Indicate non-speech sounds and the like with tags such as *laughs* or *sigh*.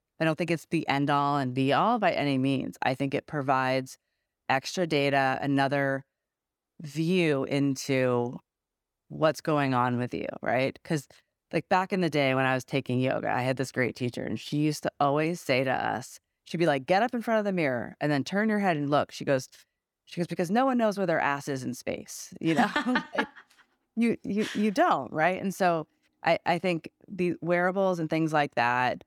I don't think it's the end all and be all by any means. I think it provides extra data, another view into what's going on with you, right? Because like back in the day when I was taking yoga, I had this great teacher and she used to always say to us, she'd be like, get up in front of the mirror and then turn your head and look. She goes, She goes, because no one knows where their ass is in space. You know? *laughs* you you you don't, right? And so I, I think the wearables and things like that,